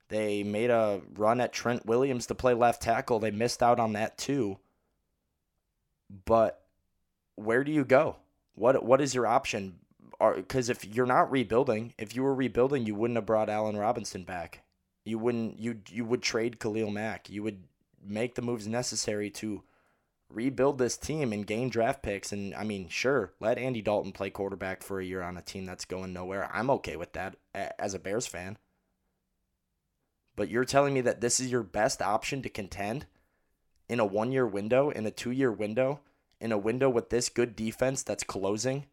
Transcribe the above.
They made a run at Trent Williams to play left tackle. They missed out on that too. But where do you go? What what is your option? Because if you're not rebuilding, if you were rebuilding, you wouldn't have brought Allen Robinson back. You wouldn't. You you would trade Khalil Mack. You would make the moves necessary to rebuild this team and gain draft picks. And I mean, sure, let Andy Dalton play quarterback for a year on a team that's going nowhere. I'm okay with that as a Bears fan. But you're telling me that this is your best option to contend in a one year window, in a two year window, in a window with this good defense that's closing?